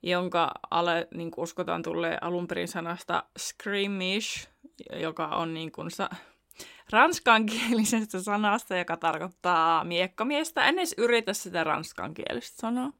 jonka ale, niin uskotaan tulee alun perin sanasta screamish, joka on niin sa, ranskankielisestä sanasta, joka tarkoittaa miekkamiestä. En edes yritä sitä ranskan sanoa.